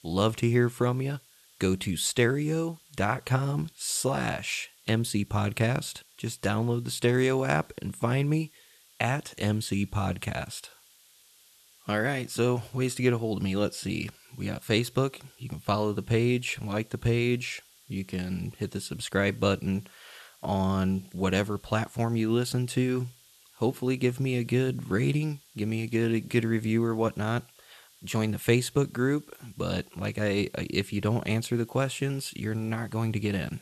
love to hear from you go to stereo.com slash mc podcast just download the stereo app and find me at mc podcast all right so ways to get a hold of me let's see we got facebook you can follow the page like the page you can hit the subscribe button on whatever platform you listen to. Hopefully, give me a good rating, give me a good a good review or whatnot. Join the Facebook group, but like I, if you don't answer the questions, you're not going to get in.